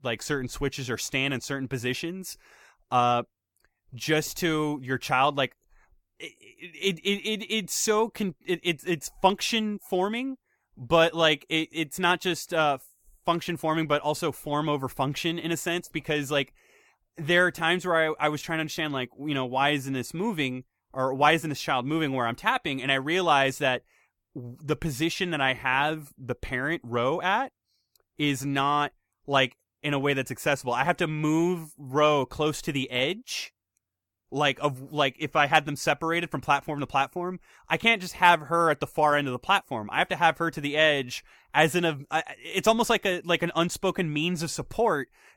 like certain switches or stand in certain positions, uh, just to your child. Like it, it, it, it it's so con- it's, it, it's function forming, but like it, it's not just, uh, function forming, but also form over function in a sense. Because like there are times where I, I was trying to understand, like, you know, why isn't this moving or why isn't this child moving where I'm tapping? And I realized that the position that i have the parent row at is not like in a way that's accessible i have to move row close to the edge like of like if i had them separated from platform to platform i can't just have her at the far end of the platform i have to have her to the edge as in a it's almost like a like an unspoken means of support